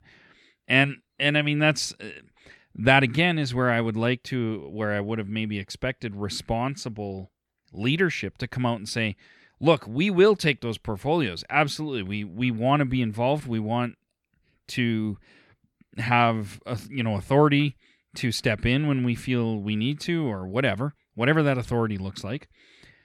And and I mean that's. That again is where I would like to where I would have maybe expected responsible leadership to come out and say, "Look, we will take those portfolios. Absolutely. We, we want to be involved. We want to have a you know authority to step in when we feel we need to or whatever, whatever that authority looks like.